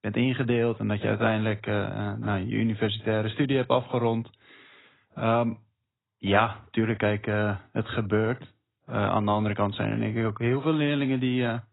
bent ingedeeld. En dat je uiteindelijk uh, nou, je universitaire studie hebt afgerond. Um, ja, tuurlijk, kijk, uh, het gebeurt. Uh, aan de andere kant zijn er denk ik ook heel veel leerlingen... die